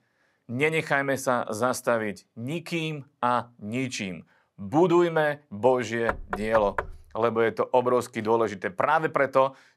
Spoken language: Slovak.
Nenechajme sa zastaviť nikým a ničím. Budujme Božie dielo lebo je to obrovsky dôležité práve preto,